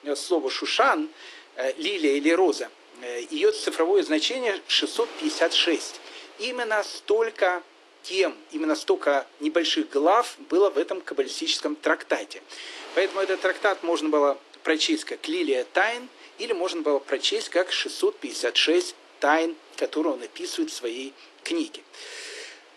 слово «шушан» – лилия или роза, ее цифровое значение 656. Именно столько тем, именно столько небольших глав было в этом каббалистическом трактате. Поэтому этот трактат можно было прочесть как «Лилия тайн» или можно было прочесть как «656 Тайн, которую он описывает в своей книге.